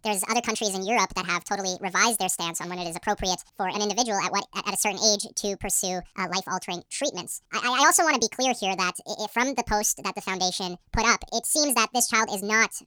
there's other countries in Europe that have totally revised their stance on when it is appropriate for an individual at what at, at a certain age to pursue uh, life-altering treatments. I I, I also want to be clear here that it, it, from the post that the foundation put up, it seems that this child is not